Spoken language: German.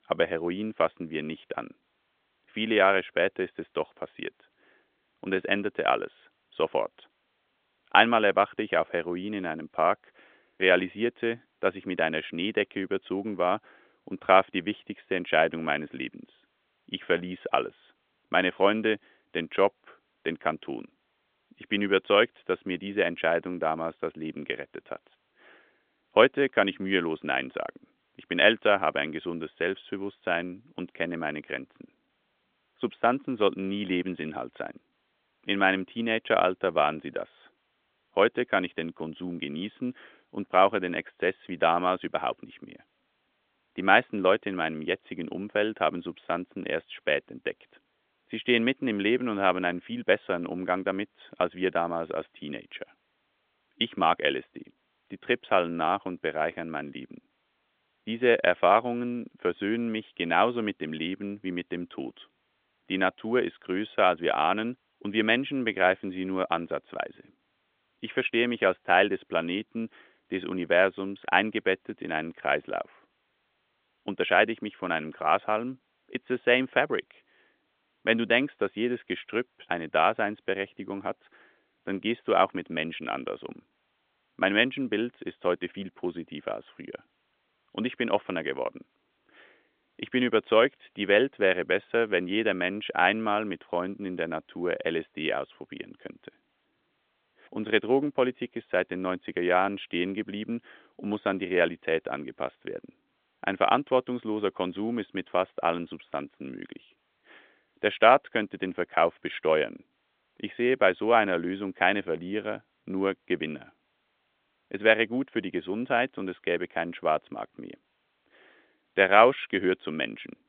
aber Heroin fassen wir nicht an. Viele Jahre später ist es doch passiert. Und es endete alles. Sofort. Einmal erwachte ich auf Heroin in einem Park, realisierte, dass ich mit einer Schneedecke überzogen war und traf die wichtigste Entscheidung meines Lebens. Ich verließ alles: meine Freunde, den Job, den Kanton. Ich bin überzeugt, dass mir diese Entscheidung damals das Leben gerettet hat. Heute kann ich mühelos Nein sagen. Ich bin älter, habe ein gesundes Selbstbewusstsein und kenne meine Grenzen. Substanzen sollten nie Lebensinhalt sein. In meinem Teenageralter waren sie das. Heute kann ich den Konsum genießen und brauche den Exzess wie damals überhaupt nicht mehr. Die meisten Leute in meinem jetzigen Umfeld haben Substanzen erst spät entdeckt. Sie stehen mitten im Leben und haben einen viel besseren Umgang damit als wir damals als Teenager. Ich mag LSD. Die Trips hallen nach und bereichern mein Leben. Diese Erfahrungen versöhnen mich genauso mit dem Leben wie mit dem Tod. Die Natur ist größer, als wir ahnen, und wir Menschen begreifen sie nur ansatzweise. Ich verstehe mich als Teil des Planeten, des Universums, eingebettet in einen Kreislauf. Unterscheide ich mich von einem Grashalm? It's the same fabric. Wenn du denkst, dass jedes Gestrüpp eine Daseinsberechtigung hat, dann gehst du auch mit Menschen anders um. Mein Menschenbild ist heute viel positiver als früher. Und ich bin offener geworden. Ich bin überzeugt, die Welt wäre besser, wenn jeder Mensch einmal mit Freunden in der Natur LSD ausprobieren könnte. Unsere Drogenpolitik ist seit den 90er Jahren stehen geblieben und muss an die Realität angepasst werden. Ein verantwortungsloser Konsum ist mit fast allen Substanzen möglich. Der Staat könnte den Verkauf besteuern. Ich sehe bei so einer Lösung keine Verlierer, nur Gewinner. Es wäre gut für die Gesundheit und es gäbe keinen Schwarzmarkt mehr. Der Rausch gehört zum Menschen.